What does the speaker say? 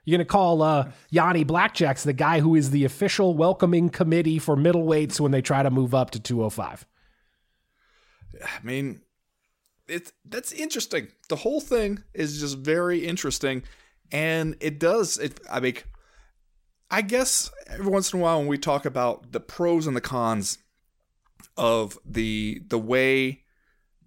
going to call uh, Yanni Blackjacks the guy who is the official welcoming committee for middleweights when they try to move up to 205. I mean,. It's, that's interesting. The whole thing is just very interesting and it does it, I mean I guess every once in a while when we talk about the pros and the cons of the the way